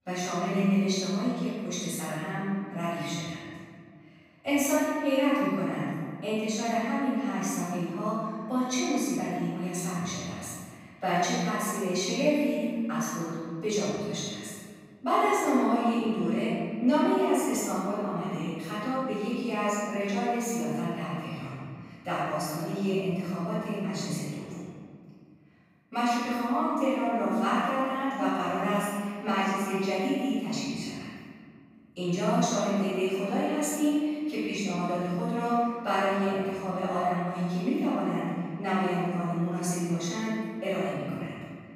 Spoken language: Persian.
و شامل نوشته هایی که پشت سر هم ردیف شدند. انسان حیرت می کند انتشار همین هشت صفحه ها با چه مصیبتی میسر می شده است و چه تأثیر شگرفی از خود به جا گذاشته است. بعد از نامه های این دوره، نامه ای از استانبول آمده خطاب به یکی از رجال سیاست در تهران در آستانه انتخابات مجلس دوم. مشروط تهران را فد کردند و قرار است مجلس جدیدی تشکیل شود. اینجا شاهد ده خدایی هستیم که پیشنهادات خود را برای انتخاب آدمهایی که می توانند نمایندگان مناسبی باشند ارائه می کند.